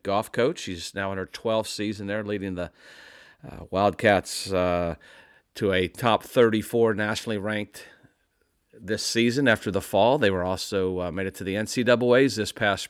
golf coach she's now in her 12th season there leading the uh, wildcats uh, to a top 34 nationally ranked this season after the fall they were also uh, made it to the ncaa's this past